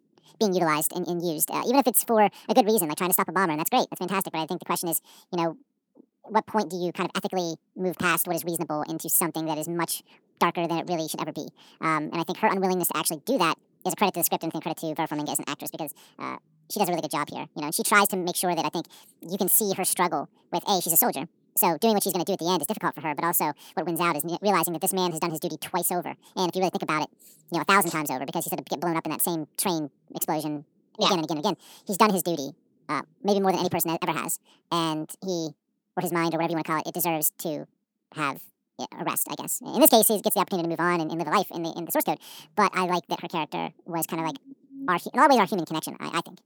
being utilized and, and used, uh, even if it's for a good reason, like trying to stop a bomber, and that's great, that's fantastic. But I think the question is, you know, what point do you kind of ethically move past what is reasonable into something that is much darker than it really should ever be? Um, and I think her unwillingness to actually do that. Is a credit to the script and a credit to Vera Forminga as an actress because uh, she does a really good job here, you know, and she tries to make sure that I think you can see her struggle with, A, she's a soldier, so doing what she's going to do at the end is difficult for her, but also what wins out is realizing that this man has done his duty twice over. And if you really think about it, you know, a thousand times over because he's had to get blown up in that same train explosion – yeah. again and again and again, he's done his duty uh maybe more than any person ever has, and he or his mind or whatever you want to call it, it deserves to have a rest, i guess in this case, he gets the opportunity to move on and, and live a life in the in the source code. but I like that her character was kind of like our in a lot of ways our human connection i I think